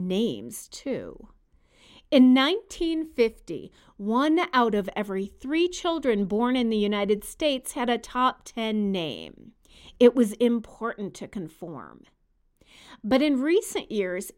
names too. In 1950, one out of every three children born in the United States had a top 10 name. It was important to conform. But in recent years,